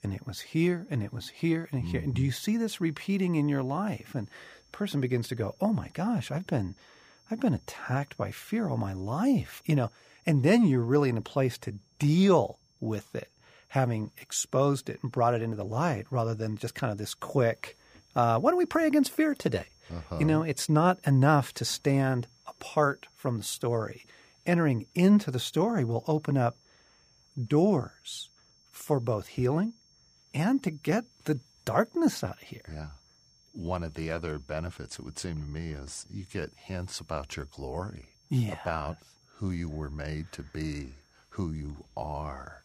and it was here, and it was here and mm-hmm. here, and do you see this repeating in your life, and the person begins to go, oh my gosh i've been I've been attacked by fear all my life, you know, and then you're really in a place to deal with it, having exposed it and brought it into the light rather than just kind of this quick. Uh, why don't we pray against fear today? Uh-huh. You know, it's not enough to stand apart from the story. Entering into the story will open up doors for both healing and to get the darkness out of here. Yeah. One of the other benefits, it would seem to me, is you get hints about your glory, yes. about who you were made to be, who you are,